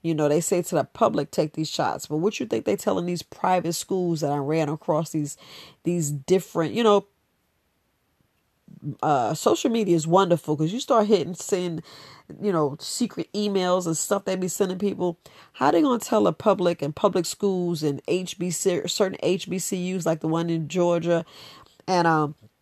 You know, they say to the public, take these shots. But what you think they' telling these private schools that I ran across these, these different? You know, uh, social media is wonderful because you start hitting, send, you know, secret emails and stuff they be sending people. How are they gonna tell the public and public schools and HBC or certain HBCUs like the one in Georgia, and um,